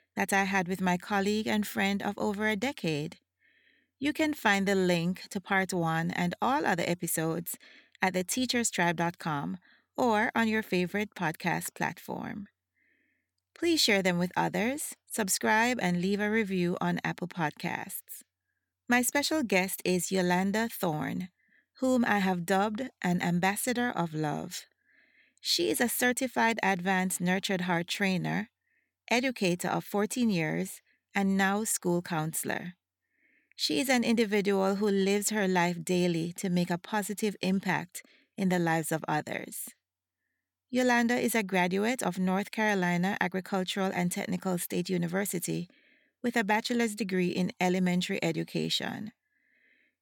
that I had with my colleague and friend of over a decade. You can find the link to part one and all other episodes at theteacherstribe.com or on your favorite podcast platform please share them with others subscribe and leave a review on apple podcasts my special guest is Yolanda Thorne whom i have dubbed an ambassador of love she is a certified advanced nurtured heart trainer educator of 14 years and now school counselor she is an individual who lives her life daily to make a positive impact in the lives of others Yolanda is a graduate of North Carolina Agricultural and Technical State University with a bachelor's degree in elementary education.